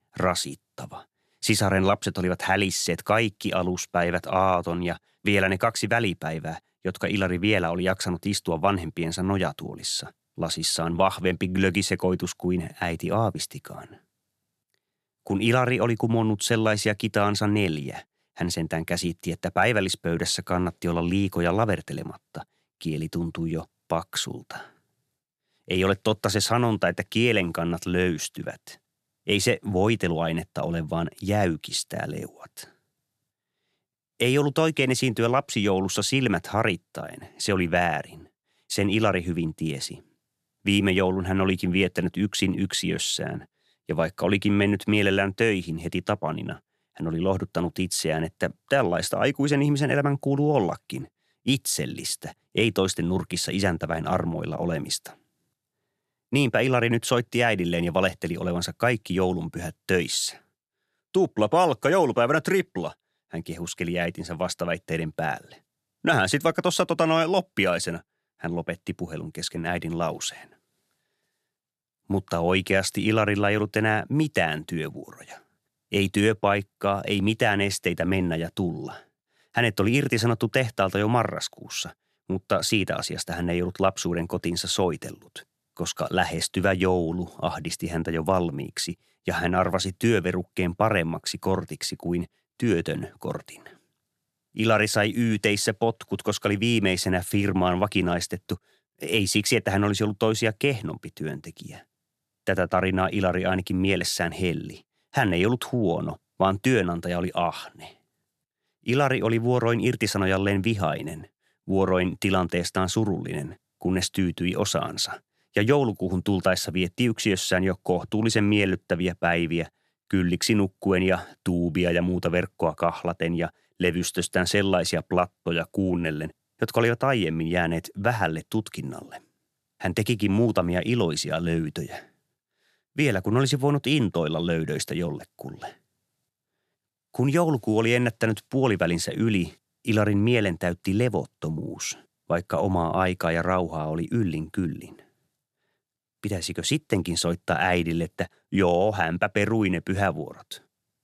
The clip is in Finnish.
rasittava. Sisaren lapset olivat hälisseet kaikki aluspäivät aaton ja vielä ne kaksi välipäivää, jotka Ilari vielä oli jaksanut istua vanhempiensa nojatuolissa – lasissaan vahvempi glögisekoitus kuin äiti aavistikaan. Kun Ilari oli kumonnut sellaisia kitaansa neljä, hän sentään käsitti, että päivällispöydässä kannatti olla liikoja lavertelematta. Kieli tuntui jo paksulta. Ei ole totta se sanonta, että kielen kannat löystyvät. Ei se voiteluainetta ole, vaan jäykistää leuat. Ei ollut oikein esiintyä lapsijoulussa silmät harittain. Se oli väärin. Sen Ilari hyvin tiesi, Viime joulun hän olikin viettänyt yksin yksiössään, ja vaikka olikin mennyt mielellään töihin heti tapanina, hän oli lohduttanut itseään, että tällaista aikuisen ihmisen elämän kuuluu ollakin. Itsellistä, ei toisten nurkissa isäntäväin armoilla olemista. Niinpä Ilari nyt soitti äidilleen ja valehteli olevansa kaikki joulunpyhät töissä. Tupla palkka joulupäivänä tripla, hän kehuskeli äitinsä vastaväitteiden päälle. Nähän sit vaikka tossa tota noin loppiaisena, hän lopetti puhelun kesken äidin lauseen. Mutta oikeasti Ilarilla ei ollut enää mitään työvuoroja. Ei työpaikkaa, ei mitään esteitä mennä ja tulla. Hänet oli irtisanottu tehtaalta jo marraskuussa, mutta siitä asiasta hän ei ollut lapsuuden kotinsa soitellut, koska lähestyvä joulu ahdisti häntä jo valmiiksi ja hän arvasi työverukkeen paremmaksi kortiksi kuin työtön kortin. Ilari sai yyteissä potkut, koska oli viimeisenä firmaan vakinaistettu, ei siksi, että hän olisi ollut toisia kehnompi työntekijä. Tätä tarinaa Ilari ainakin mielessään helli. Hän ei ollut huono, vaan työnantaja oli ahne. Ilari oli vuoroin irtisanojalleen vihainen, vuoroin tilanteestaan surullinen, kunnes tyytyi osaansa. Ja joulukuuhun tultaessa vietti yksiössään jo kohtuullisen miellyttäviä päiviä, kylliksi nukkuen ja tuubia ja muuta verkkoa kahlaten ja levystöstään sellaisia plattoja kuunnellen, jotka olivat aiemmin jääneet vähälle tutkinnalle. Hän tekikin muutamia iloisia löytöjä vielä kun olisi voinut intoilla löydöistä jollekulle. Kun joulukuu oli ennättänyt puolivälinsä yli, Ilarin mielen täytti levottomuus, vaikka omaa aikaa ja rauhaa oli yllin kyllin. Pitäisikö sittenkin soittaa äidille, että joo, hänpä perui ne pyhävuorot?